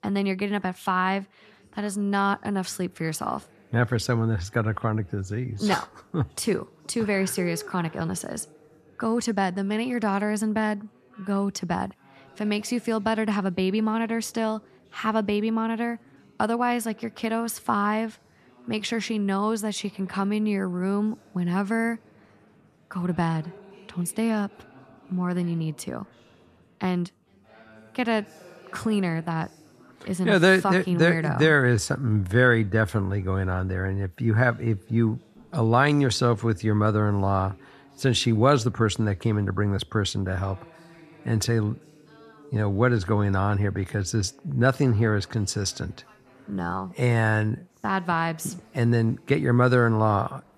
and then you're getting up at 5, that is not enough sleep for yourself. Not for someone that's got a chronic disease. No, two, two very serious chronic illnesses. Go to bed. The minute your daughter is in bed, go to bed. If it makes you feel better to have a baby monitor still, have a baby monitor. Otherwise, like your kiddo's five, make sure she knows that she can come into your room whenever go to bed. Don't stay up more than you need to. And get a cleaner that isn't you know, there, a fucking there, weirdo. There, there is something very definitely going on there. And if you have if you align yourself with your mother in law since she was the person that came in to bring this person to help, and say, you know, what is going on here? Because this nothing here is consistent. No and bad vibes and then get your mother-in-law